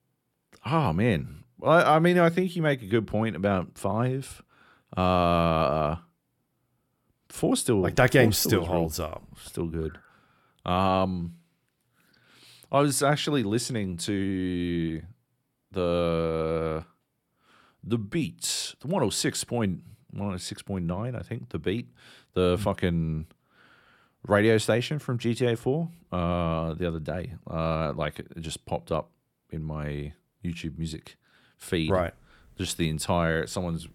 Oh man. I, I mean, I think you make a good point about five. Uh, four still like that game still, still holds real, up, still good. Um, I was actually listening to the the beats the 106.9, 106. i think the beat the mm. fucking radio station from gta 4 uh the other day uh like it just popped up in my youtube music feed right just the entire someone's